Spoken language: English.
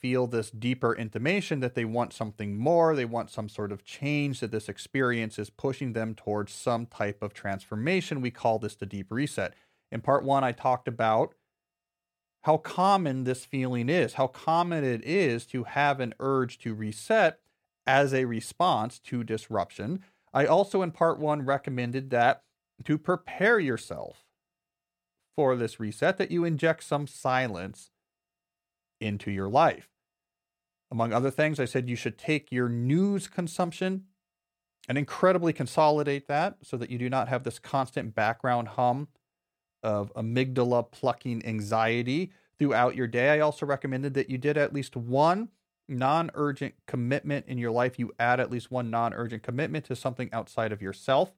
this deeper intimation that they want something more, they want some sort of change, that this experience is pushing them towards some type of transformation. We call this the deep reset. In part one, I talked about how common this feeling is, how common it is to have an urge to reset as a response to disruption i also in part 1 recommended that to prepare yourself for this reset that you inject some silence into your life among other things i said you should take your news consumption and incredibly consolidate that so that you do not have this constant background hum of amygdala plucking anxiety throughout your day i also recommended that you did at least one Non urgent commitment in your life, you add at least one non urgent commitment to something outside of yourself